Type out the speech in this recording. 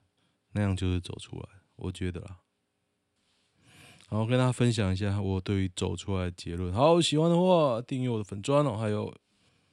，那样就是走出来。我觉得啦。好，跟大家分享一下我对于走出来的结论。好，喜欢的话订阅我的粉砖哦，还有